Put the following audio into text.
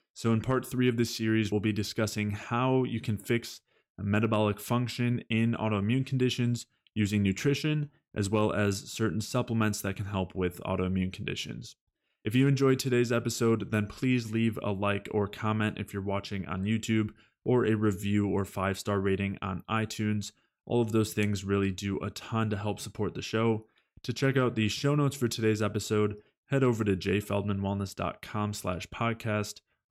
so in part three of this series we'll be discussing how you can fix a metabolic function in autoimmune conditions using nutrition as well as certain supplements that can help with autoimmune conditions if you enjoyed today's episode then please leave a like or comment if you're watching on youtube or a review or five star rating on itunes all of those things really do a ton to help support the show. To check out the show notes for today's episode, head over to jfeldmanwellness.com/podcast